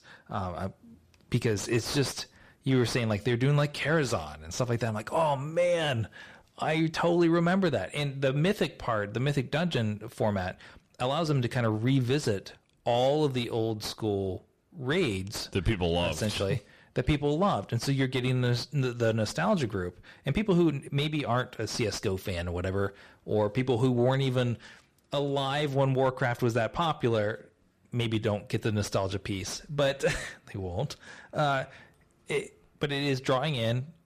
uh, because it's just you were saying, like they're doing like Carazon and stuff like that. I'm like, oh man, I totally remember that. And the mythic part, the mythic dungeon format, allows them to kind of revisit all of the old school raids that people love. essentially. That people loved. And so you're getting the, the nostalgia group. And people who maybe aren't a CSGO fan or whatever, or people who weren't even alive when Warcraft was that popular, maybe don't get the nostalgia piece, but they won't. Uh, it, but it is drawing in